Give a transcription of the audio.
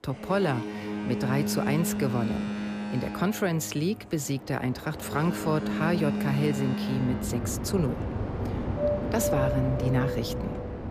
Topola mit drei zu eins gewonnen. In der Conference League besiegte Eintracht Frankfurt HJK Helsinki mit sechs zu null. Das waren die Nachrichten.